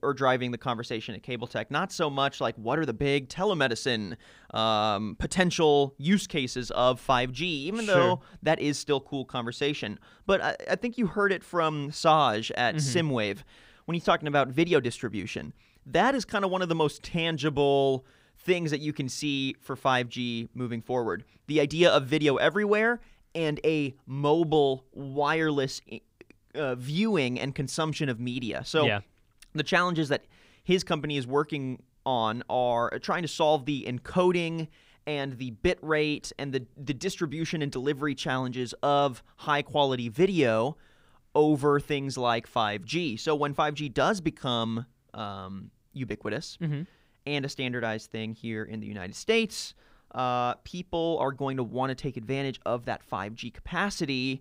are driving the conversation at Cable Tech. Not so much like what are the big telemedicine um, potential use cases of 5G, even sure. though that is still cool conversation. But I, I think you heard it from Saj at mm-hmm. SimWave when he's talking about video distribution that is kind of one of the most tangible things that you can see for 5G moving forward the idea of video everywhere and a mobile wireless uh, viewing and consumption of media so yeah. the challenges that his company is working on are trying to solve the encoding and the bit rate and the the distribution and delivery challenges of high quality video over things like 5G so when 5G does become um, ubiquitous mm-hmm. and a standardized thing here in the United States. Uh, people are going to want to take advantage of that five G capacity